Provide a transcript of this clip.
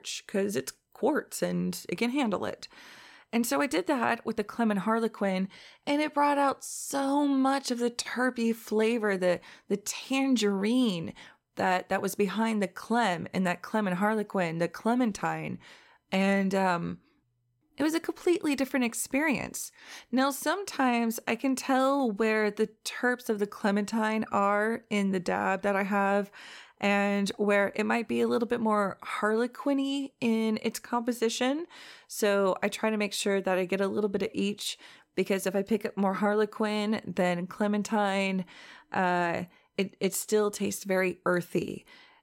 because it's quartz and it can handle it. And so I did that with the clement and harlequin and it brought out so much of the turpy flavor the the tangerine that, that was behind the clem and that clement harlequin, the clementine. And, um, it was a completely different experience. Now, sometimes I can tell where the terps of the clementine are in the dab that I have, and where it might be a little bit more harlequiny in its composition. So I try to make sure that I get a little bit of each, because if I pick up more harlequin than clementine, uh, it, it still tastes very earthy